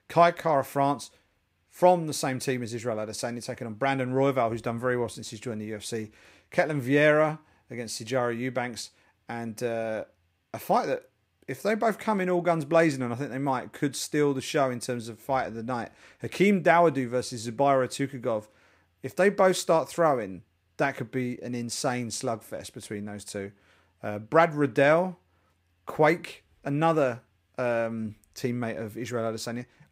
Kai Kara-France from the same team as Israel Adesanya taking on Brandon Royval who's done very well since he's joined the UFC. Ketlin Vieira Against Sejara Eubanks, and uh, a fight that, if they both come in all guns blazing, and I think they might, could steal the show in terms of fight of the night. Hakim Dawadu versus Zubaira Tukagov. If they both start throwing, that could be an insane slugfest between those two. Uh, Brad Riddell, Quake, another um, teammate of Israel Adesanya,